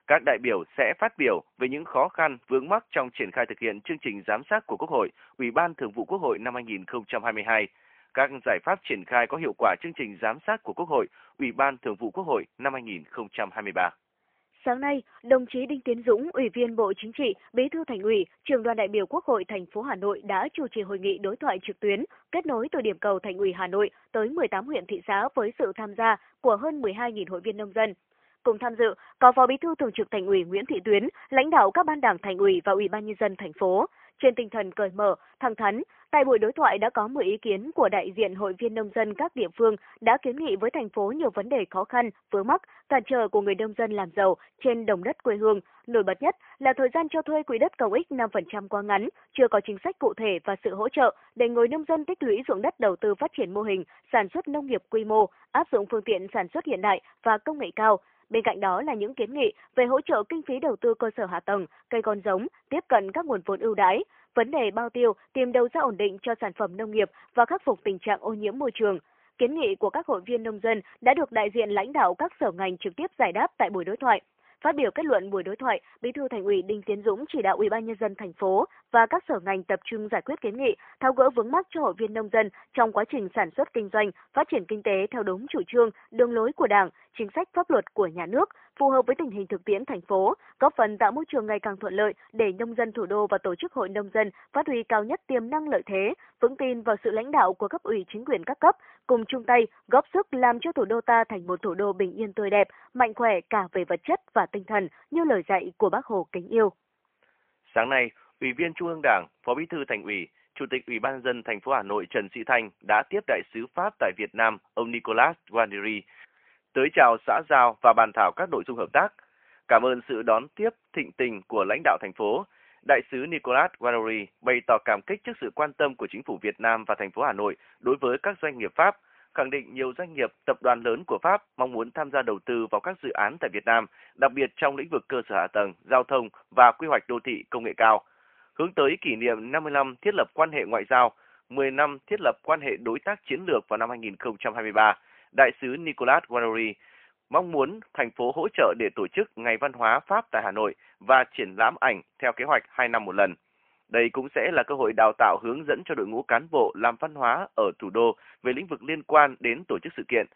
các đại biểu sẽ phát biểu về những khó khăn, vướng mắc trong triển khai thực hiện chương trình giám sát của Quốc hội, Ủy ban Thường vụ Quốc hội năm 2022, các giải pháp triển khai có hiệu quả chương trình giám sát của Quốc hội, Ủy ban Thường vụ Quốc hội năm 2023. Sáng nay, đồng chí Đinh Tiến Dũng, Ủy viên Bộ Chính trị, Bí thư Thành ủy, Trường đoàn đại biểu Quốc hội thành phố Hà Nội đã chủ trì hội nghị đối thoại trực tuyến kết nối từ điểm cầu Thành ủy Hà Nội tới 18 huyện thị xã với sự tham gia của hơn 12.000 hội viên nông dân. Cùng tham dự, có Phó Bí thư Thường trực Thành ủy Nguyễn Thị Tuyến, lãnh đạo các ban đảng thành ủy và ủy ban nhân dân thành phố. Trên tinh thần cởi mở, thẳng thắn, tại buổi đối thoại đã có 10 ý kiến của đại diện hội viên nông dân các địa phương đã kiến nghị với thành phố nhiều vấn đề khó khăn, vướng mắc, cản trở của người nông dân làm giàu trên đồng đất quê hương. Nổi bật nhất là thời gian cho thuê quỹ đất công ích 5% quá ngắn, chưa có chính sách cụ thể và sự hỗ trợ để người nông dân tích lũy ruộng đất đầu tư phát triển mô hình sản xuất nông nghiệp quy mô, áp dụng phương tiện sản xuất hiện đại và công nghệ cao bên cạnh đó là những kiến nghị về hỗ trợ kinh phí đầu tư cơ sở hạ tầng cây con giống tiếp cận các nguồn vốn ưu đãi vấn đề bao tiêu tìm đầu ra ổn định cho sản phẩm nông nghiệp và khắc phục tình trạng ô nhiễm môi trường kiến nghị của các hội viên nông dân đã được đại diện lãnh đạo các sở ngành trực tiếp giải đáp tại buổi đối thoại Phát biểu kết luận buổi đối thoại, Bí thư Thành ủy Đinh Tiến Dũng chỉ đạo Ủy ban nhân dân thành phố và các sở ngành tập trung giải quyết kiến nghị tháo gỡ vướng mắc cho hội viên nông dân trong quá trình sản xuất kinh doanh, phát triển kinh tế theo đúng chủ trương, đường lối của Đảng, chính sách pháp luật của nhà nước, phù hợp với tình hình thực tiễn thành phố, góp phần tạo môi trường ngày càng thuận lợi để nông dân thủ đô và tổ chức hội nông dân phát huy cao nhất tiềm năng lợi thế, vững tin vào sự lãnh đạo của cấp ủy chính quyền các cấp cùng chung tay góp sức làm cho thủ đô ta thành một thủ đô bình yên tươi đẹp, mạnh khỏe cả về vật chất và tinh thần như lời dạy của Bác Hồ kính yêu. Sáng nay, Ủy viên Trung ương Đảng, Phó Bí thư Thành ủy, Chủ tịch Ủy ban dân thành phố Hà Nội Trần Sĩ Thanh đã tiếp đại sứ Pháp tại Việt Nam, ông Nicolas Guarneri, tới chào xã giao và bàn thảo các nội dung hợp tác. Cảm ơn sự đón tiếp thịnh tình của lãnh đạo thành phố. Đại sứ Nicolas Guarneri bày tỏ cảm kích trước sự quan tâm của chính phủ Việt Nam và thành phố Hà Nội đối với các doanh nghiệp Pháp, khẳng định nhiều doanh nghiệp tập đoàn lớn của Pháp mong muốn tham gia đầu tư vào các dự án tại Việt Nam, đặc biệt trong lĩnh vực cơ sở hạ tầng, giao thông và quy hoạch đô thị công nghệ cao. Hướng tới kỷ niệm 55 thiết lập quan hệ ngoại giao, 10 năm thiết lập quan hệ đối tác chiến lược vào năm 2023, đại sứ Nicolas Guarneri mong muốn thành phố hỗ trợ để tổ chức ngày văn hóa Pháp tại Hà Nội và triển lãm ảnh theo kế hoạch 2 năm một lần. Đây cũng sẽ là cơ hội đào tạo hướng dẫn cho đội ngũ cán bộ làm văn hóa ở thủ đô về lĩnh vực liên quan đến tổ chức sự kiện,